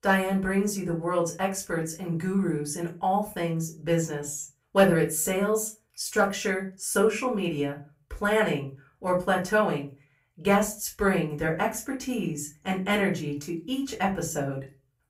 Diane brings you the world's experts and gurus in all things business, whether it's sales, structure, social media, planning, or plateauing, guests bring their expertise and energy to each episode.